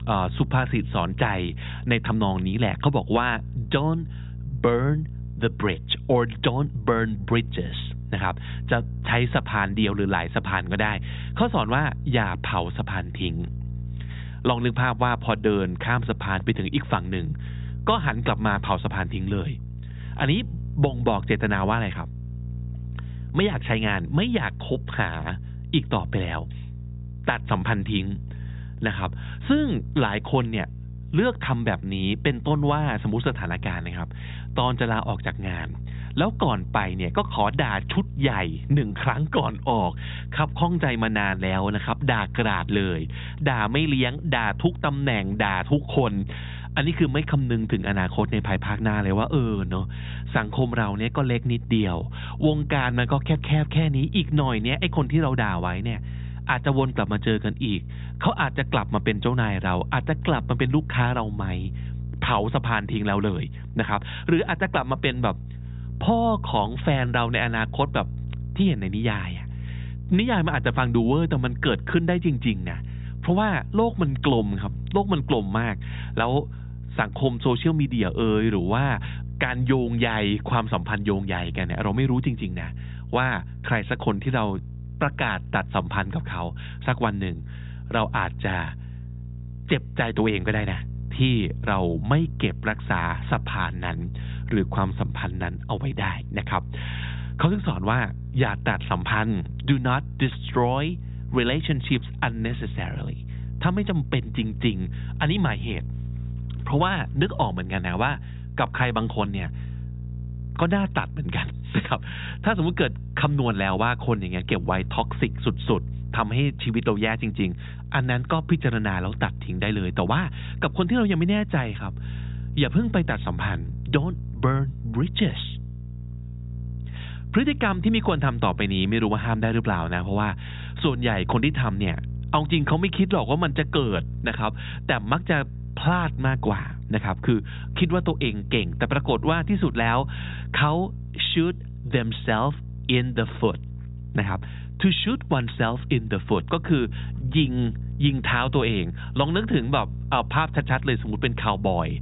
สุภาษิตสอนใจในทํานองนี้แหละเขาบอกว่า d o n t burn The bridge or don't burn bridges นะครับจะใช้สะพานเดียวหรือหลายสะพานก็ได้เขาสอนว่าอย่าเผาสะพานทิ้งลองนึกภาพว่าพอเดินข้ามสะพานไปถึงอีกฝั่งหนึ่งก็หันกลับมาเผาสะพานทิ้งเลยอันนี้บ่งบอกเจตนาว่าอะไรครับไม่อยากใช้งานไม่อยากคบหาอีกต่อไปแล้วตัดสัมพันธ์ทิ้งนะครับซึ่งหลายคนเนี่ยเลือกทําแบบนี้เป็นต้นว่าสมมติสถานการณ์นะครับตอนจะลาออกจากงานแล้วก่อนไปเนี่ยก็ขอด่าชุดใหญ่หนึ่งครั้งก่อนออกครับข้องใจมานานแล้วนะครับด่ากระดเลยด่าไม่เลี้ยงด่าทุกตำแหน่งด่าทุกคนอันนี้คือไม่คํำนึงถึงอนาคตในภายภาคหน้าเลยว่าเออเนาะสังคมเราเนี่ยก็เล็กนิดเดียววงการมันก็แคบแคบแค่แคแคนี้อีกหน่อยเนี่ยไอคนที่เราด่าไว้เนี่ยอาจจะวนกลับมาเจอกันอีกเขาอาจจะกลับมาเป็นเจ้านายเราอาจจะกลับมาเป็นลูกค้าเราไหมเผาสะพานทิ้งแล้วเลยนะครับหรืออาจจะกลับมาเป็นแบบพ่อของแฟนเราในอนาคตแบบที่เห็นในนิยายอะ่ะนิยายมันอาจจะฟังดูเวอร์แต่มันเกิดขึ้นได้จริงๆนะเพราะว่าโลกมันกลมครับโลกมันกลมมากแล้วสังคมโซเชียลมีเดียเอยหรือว่าการโยงใหยความสัมพันธ์โยงใหญ่กันเะนี่ยเราไม่รู้จริงๆนะว่าใครสักคนที่เราประกาศตัดสัมพันธ์กับเขาสักวันหนึ่งเราอาจจะเจ็บใจตัวเองก็ได้นะที่เราไม่เก็บรักษาสะพานนั้นหรือความสัมพันธ์นั้นเอาไว้ได้นะครับเขาถึงสอนว่าอย่าตัดสัมพันธ์ do not destroy relationships unnecessarily ถ้าไม่จำเป็นจริงๆอันนี้หมายเหตุเพราะว่านึกออกเหมือนกันนะว่ากับใครบางคนเนี่ยก็น่าตัดเหมือนกันนะครับถ้าสมมติเกิดคำนวณแล้วว่าคนอย่างเงี้ยเก็บไวท็อกซิกสุดๆทำให้ชีวิตเราแย่จริงๆอันนั้นก็พิจารณาเราตัดทิ้งได้เลยแต่ว่ากับคนที่เรายังไม่แน่ใจครับอย่าเพิ่งไปตัดสัมพันธ์ Don't burn bridges พฤติกรรมที่มีควรทำต่อไปนี้ไม่รู้ว่าห้ามได้หรือเปล่านะเพราะว่าส่วนใหญ่คนที่ทำเนี่ยเอาจริงเขาไม่คิดหรอกว่ามันจะเกิดนะครับแต่มักจะพลาดมากกว่านะครับคือคิดว่าตัวเองเก่งแต่ปรากฏว่าที่สุดแล้วเขา shoot themselves in the foot นะครับ to shoot oneself in the foot ก็คือยิงยิงเท้าตัวเองลองนึกถึงแบบาภาพชัดๆเลยสมมติเป็น c าวบอย